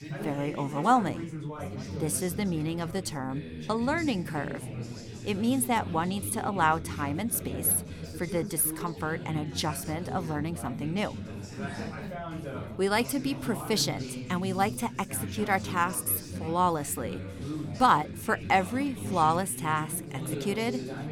very overwhelming. This is the meaning of the term a learning curve. It means that one needs to allow time and space for the discomfort and adjustment of learning something new. We like to be proficient and we like to execute our tasks flawlessly. But for every flawless task executed,